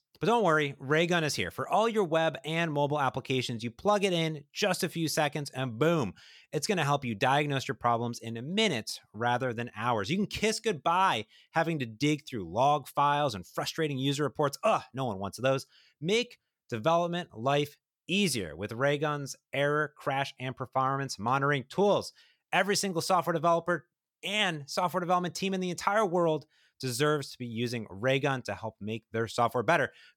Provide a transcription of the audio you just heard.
But don't worry, Raygun is here. For all your web and mobile applications, you plug it in just a few seconds, and boom, it's going to help you diagnose your problems in a minute rather than hours. You can kiss goodbye having to dig through log files and frustrating user reports. Ugh, no one wants those. Make development life easier with raygun's error crash and performance monitoring tools every single software developer and software development team in the entire world deserves to be using raygun to help make their software better